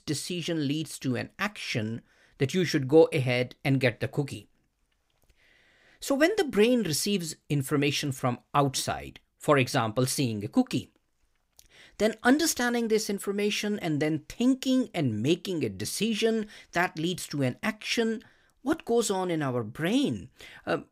decision leads to an action that you should go ahead and get the cookie. So, when the brain receives information from outside, for example, seeing a cookie, then understanding this information and then thinking and making a decision that leads to an action, what goes on in our brain? Uh,